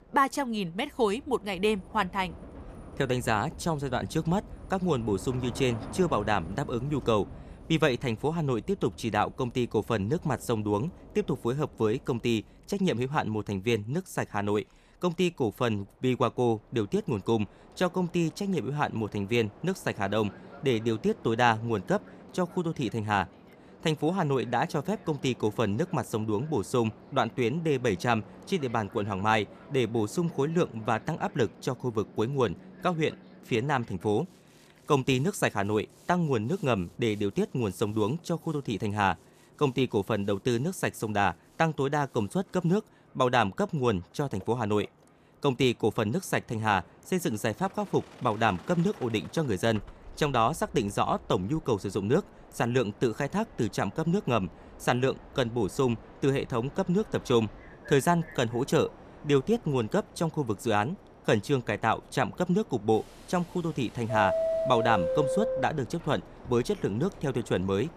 300.000 m khối một ngày đêm hoàn thành. Theo đánh giá, trong giai đoạn trước mắt, các nguồn bổ sung như trên chưa bảo đảm đáp ứng nhu cầu. Vì vậy, thành phố Hà Nội tiếp tục chỉ đạo công ty cổ phần nước mặt sông Đuống tiếp tục phối hợp với công ty trách nhiệm hữu hạn một thành viên nước sạch Hà Nội công ty cổ phần Viwaco điều tiết nguồn cung cho công ty trách nhiệm hữu hạn một thành viên nước sạch Hà Đông để điều tiết tối đa nguồn cấp cho khu đô thị Thanh Hà. Thành phố Hà Nội đã cho phép công ty cổ phần nước mặt sông Đuống bổ sung đoạn tuyến D700 trên địa bàn quận Hoàng Mai để bổ sung khối lượng và tăng áp lực cho khu vực cuối nguồn cao huyện phía nam thành phố. Công ty nước sạch Hà Nội tăng nguồn nước ngầm để điều tiết nguồn sông Đuống cho khu đô thị Thanh Hà công ty cổ phần đầu tư nước sạch sông đà tăng tối đa công suất cấp nước bảo đảm cấp nguồn cho thành phố hà nội công ty cổ phần nước sạch thanh hà xây dựng giải pháp khắc phục bảo đảm cấp nước ổn định cho người dân trong đó xác định rõ tổng nhu cầu sử dụng nước sản lượng tự khai thác từ trạm cấp nước ngầm sản lượng cần bổ sung từ hệ thống cấp nước tập trung thời gian cần hỗ trợ điều tiết nguồn cấp trong khu vực dự án khẩn trương cải tạo trạm cấp nước cục bộ trong khu đô thị thanh hà bảo đảm công suất đã được chấp thuận với chất lượng nước theo tiêu chuẩn mới